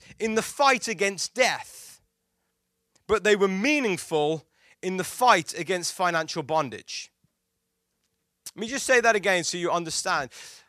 in the fight against death, but they were meaningful in the fight against financial bondage. Let me just say that again so you understand.